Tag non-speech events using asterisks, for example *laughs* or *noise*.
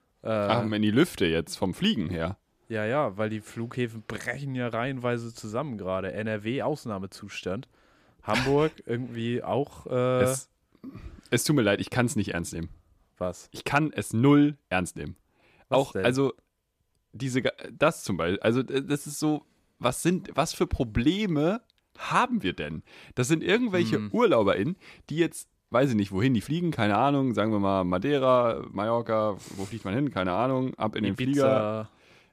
Äh, Ach in die Lüfte jetzt vom Fliegen her? Ja ja, weil die Flughäfen brechen ja reihenweise zusammen gerade. NRW Ausnahmezustand, Hamburg *laughs* irgendwie auch. Äh, es, es tut mir leid, ich kann es nicht ernst nehmen. Was? Ich kann es null ernst nehmen. Was Auch, denn? also, diese, das zum Beispiel, also, das ist so, was sind, was für Probleme haben wir denn? Das sind irgendwelche hm. UrlauberInnen, die jetzt, weiß ich nicht, wohin die fliegen, keine Ahnung, sagen wir mal, Madeira, Mallorca, wo fliegt man hin? Keine Ahnung, ab in die den Pizza. Flieger.